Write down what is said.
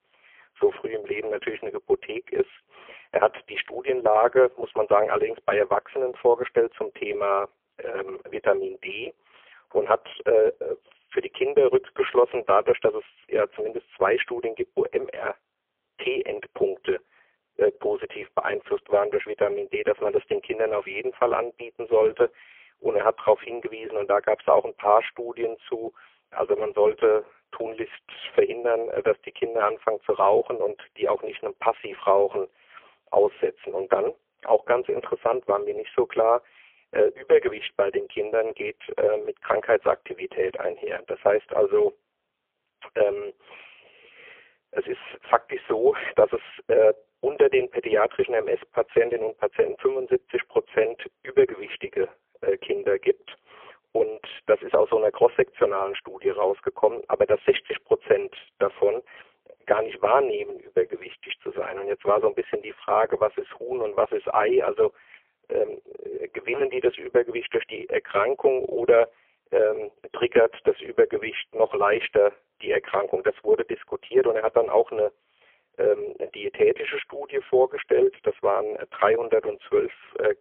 so früh im Leben natürlich eine Hypothek ist. Er hat die Studienlage, muss man sagen, allerdings bei Erwachsenen vorgestellt zum Thema ähm, Vitamin D und hat äh, für die Kinder rückgeschlossen, dadurch, dass es ja zumindest zwei Studien gibt, wo MRT-Endpunkte äh, positiv beeinflusst waren durch Vitamin D, dass man das den Kindern auf jeden Fall anbieten sollte. Und er hat darauf hingewiesen, und da gab es auch ein paar Studien zu, also man sollte tunlist verhindern, dass die Kinder anfangen zu rauchen und die auch nicht einem Passivrauchen aussetzen. Und dann, auch ganz interessant, war mir nicht so klar, äh, Übergewicht bei den Kindern geht äh, mit Krankheitsaktivität einher. Das heißt also, ähm, es ist faktisch so, dass es äh, unter den pädiatrischen MS-Patientinnen und Patienten 75 Prozent übergewichtige Kinder gibt. Und das ist aus so einer crosssektionalen Studie rausgekommen, aber dass 60 Prozent davon gar nicht wahrnehmen, übergewichtig zu sein. Und jetzt war so ein bisschen die Frage, was ist Huhn und was ist Ei? Also ähm, gewinnen die das Übergewicht durch die Erkrankung oder ähm, triggert das Übergewicht noch leichter die Erkrankung? Das wurde diskutiert und er hat dann auch eine. Diätetische Studie vorgestellt. Das waren 312